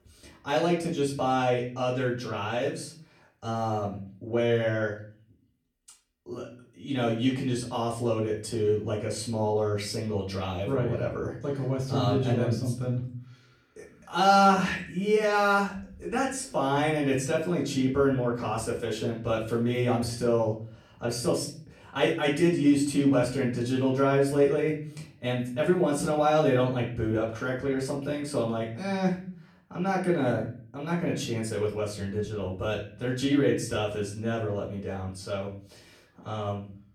I like to just buy other drives um where you know you can just offload it to like a smaller single drive right. or whatever like a Western um, Digital or something uh yeah that's fine and it's definitely cheaper and more cost efficient but for me I'm still I'm still I I did use two Western Digital drives lately and every once in a while they don't like boot up correctly or something so I'm like eh I'm not going to I'm not gonna chance it with Western Digital, but their G RAID stuff has never let me down. So, um,